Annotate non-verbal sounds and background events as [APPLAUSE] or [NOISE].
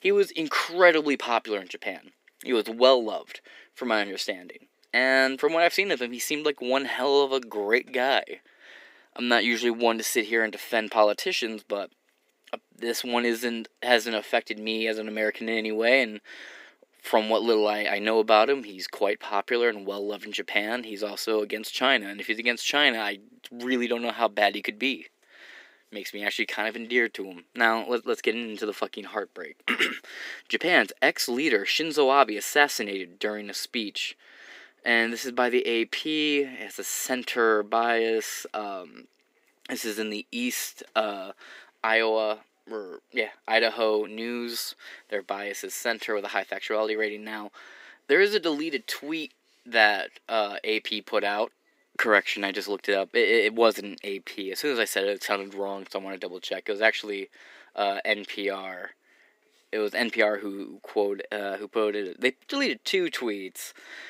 He was incredibly popular in Japan. He was well loved, from my understanding. And from what I've seen of him, he seemed like one hell of a great guy. I'm not usually one to sit here and defend politicians, but this one isn't, hasn't affected me as an American in any way. And from what little I, I know about him, he's quite popular and well loved in Japan. He's also against China. And if he's against China, I really don't know how bad he could be. Makes me actually kind of endeared to him. Now, let, let's get into the fucking heartbreak. [CLEARS THROAT] Japan's ex leader, Shinzo Abe, assassinated during a speech. And this is by the AP. It has a center bias. Um, This is in the East uh, Iowa, or yeah, Idaho News. Their bias is center with a high factuality rating now. There is a deleted tweet that uh, AP put out. Correction, I just looked it up. It it wasn't AP. As soon as I said it, it sounded wrong, so I want to double check. It was actually uh, NPR. It was NPR who quoted uh who quoted it. They deleted two tweets.